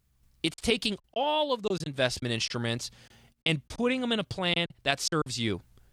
It's taking all of those investment instruments and putting them in a plan that serves you